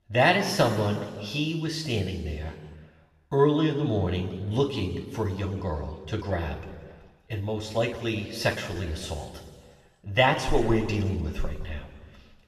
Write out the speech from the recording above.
that is someone he was standing there early in the morning looking for a young girl to grab and most likely sexually assault. That's what we're dealing with right now.